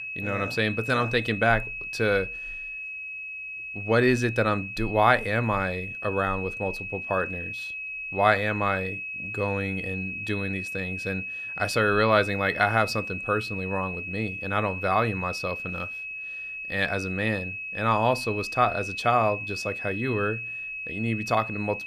you know yeah. what I'm saying? But then I'm thinking back to what is it that I'm doing? Why am I around with multiple partners? Why am I going and doing these things? And I started realizing, like, I have something personally wrong with me and I don't value myself enough as a man. And I also was taught as a child, just like how you were, that you need to be talking to